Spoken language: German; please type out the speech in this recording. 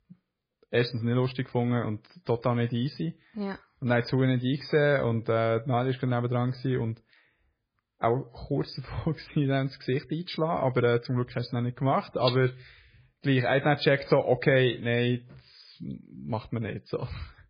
erstens nicht lustig gefunden und total nicht easy. Yeah. Und dann hast du nicht eingesehen. Und der Nadel war nebenbei und auch kurz vor da Gesicht einzuschlagen. Aber äh, zum Glück hast du es noch nicht gemacht. Aber, gleich ein check so okay ne macht man nicht so